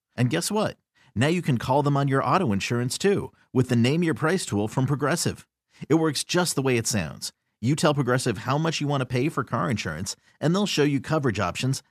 and guess what. Now, you can call them on your auto insurance too with the name your price tool from Progressive. It works just the way it sounds. You tell Progressive how much you want to pay for car insurance, and they'll show you coverage options